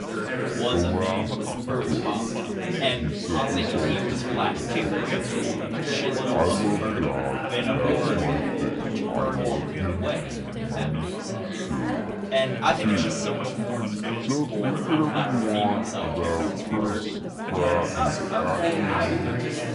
The last quote, he said this also at the Teen Choice Awards. I love God, that's my thing. I love him and you should too. So, think whatever you want about Chris Pratt, his acting,